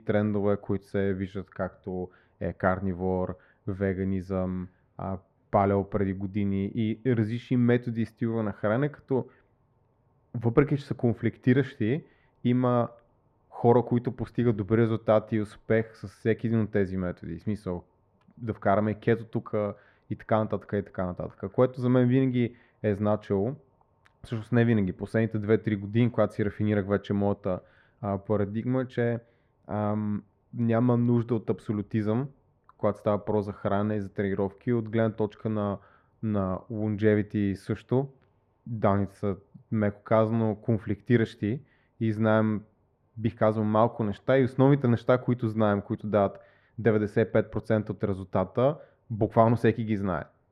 трендове, които се виждат както е карнивор, веганизъм, а, палял преди години и различни методи и стилове на хране, като въпреки, че са конфликтиращи, има хора, които постигат добри резултати и успех с всеки един от тези методи. В смисъл да вкараме кето тук и така нататък и така нататък. Което за мен винаги е значило, всъщност не винаги, последните 2-3 години, когато си рафинирах вече моята парадигма, е, че ам, няма нужда от абсолютизъм, когато става про за храна и за тренировки, от гледна точка на, на longevity също. Даните са меко казано конфликтиращи и знаем бих казал, малко неща и основните неща, които знаем, които дадат 95% от резултата, буквално всеки ги знае.